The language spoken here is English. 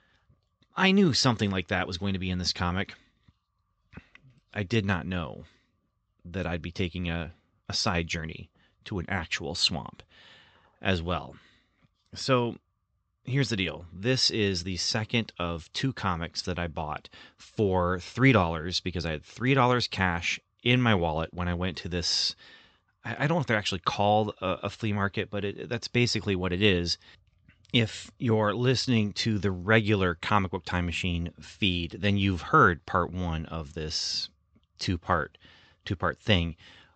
I knew something like that was going to be in this comic. I did not know that I'd be taking a, a side journey to an actual swamp as well. So here's the deal this is the second of two comics that I bought for $3 because I had $3 cash in my wallet when I went to this. I don't know if they're actually called a flea market, but it, that's basically what it is. If you're listening to the regular comic book time machine feed, then you've heard part one of this two-part, two-part thing,